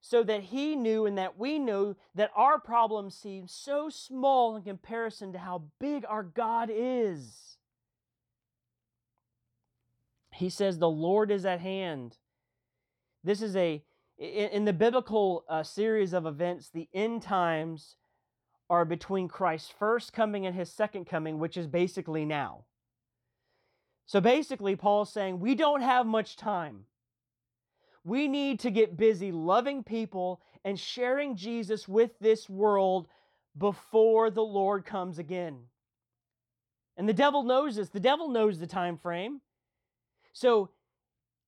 So that he knew and that we knew that our problems seem so small in comparison to how big our God is. He says, The Lord is at hand. This is a, in the biblical series of events, the end times are between Christ's first coming and his second coming, which is basically now. So basically, Paul's saying, We don't have much time we need to get busy loving people and sharing jesus with this world before the lord comes again and the devil knows this the devil knows the time frame so